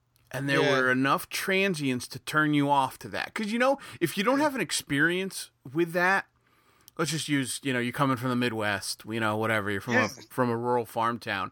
and there yeah. were enough transients to turn you off to that because you know if you don't have an experience with that let's just use you know you're coming from the midwest you know whatever you're from, yes. a, from a rural farm town